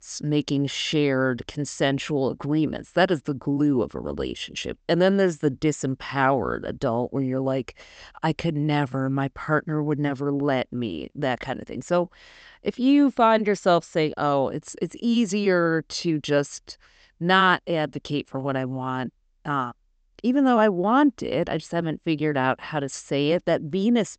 making shared consensual agreements. That is the glue of a relationship, and then there's the disempowered adult where you're like, "I could never. my partner would never let me that kind of thing. So if you find yourself say, oh, it's it's easier to just not advocate for what I want, uh, even though I want it, I just haven't figured out how to say it that Venus